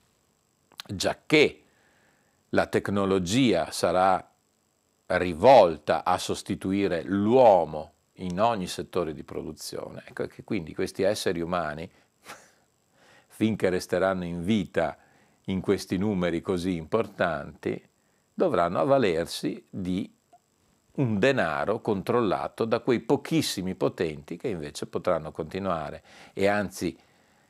giacché la tecnologia sarà rivolta a sostituire l'uomo in ogni settore di produzione, ecco e quindi questi esseri umani finché resteranno in vita in questi numeri così importanti dovranno avvalersi di un denaro controllato da quei pochissimi potenti che invece potranno continuare e anzi